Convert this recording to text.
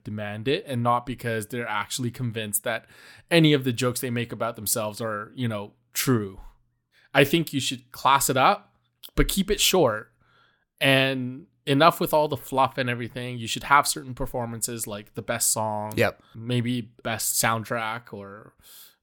demand it and not because they're actually convinced that any of the jokes they make about themselves are you know true i think you should class it up but keep it short and enough with all the fluff and everything you should have certain performances like the best song yep maybe best soundtrack or